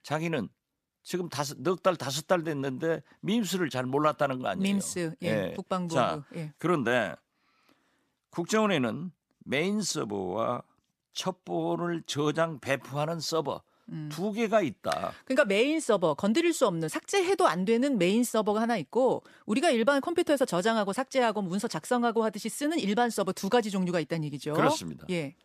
자기는 지금 다넉달 다섯, 다섯 달 됐는데 밈수를 잘 몰랐다는 거 아니에요? 밈수, 예. 예. 국방부. 자, 예. 그런데. 국정원에는 메인 서버와 첩보를 저장 배포하는 서버 음. 두 개가 있다. 그러니까 메인 서버 건드릴 수 없는, 삭제해도 안 되는 메인 서버가 하나 있고 우리가 일반 컴퓨터에서 저장하고 삭제하고 문서 작성하고 하듯이 쓰는 일반 서버 두 가지 종류가 있다는 얘기죠. 그렇습니다. 예.